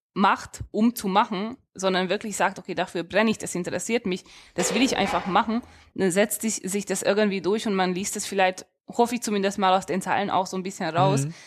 macht, um zu machen, sondern wirklich sagt, okay, dafür brenne ich, das interessiert mich, das will ich einfach machen, dann setzt ich, sich das irgendwie durch und man liest es vielleicht, hoffe ich zumindest mal aus den Zeilen auch so ein bisschen raus, mhm.